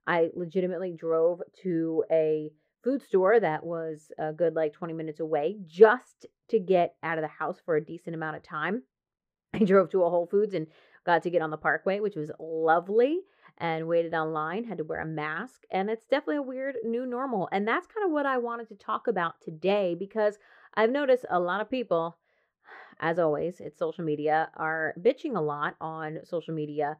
i legitimately drove to a food store that was a good like 20 minutes away just to get out of the house for a decent amount of time I drove to a Whole Foods and got to get on the parkway, which was lovely, and waited online, had to wear a mask, and it's definitely a weird new normal. And that's kind of what I wanted to talk about today because I've noticed a lot of people. As always, it's social media are bitching a lot on social media